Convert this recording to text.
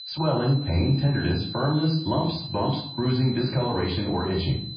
swelling, pain, tenderness, firmness, lumps, bumps, bruising, discoloration or itching.